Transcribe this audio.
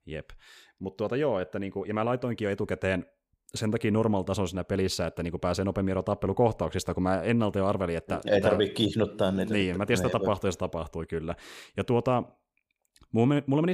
Jep. Mutta tuota joo, että niin kun, ja mä laitoinkin jo etukäteen sen takia normaal tason siinä pelissä, että niinku pääsee nopeammin eroon tappelukohtauksista, kun mä ennalta jo arvelin, että... Ei että... tarvi niitä. Niin, että, mä tiedän, että sitä tapahtui, se tapahtui kyllä. Ja tuota... Mulla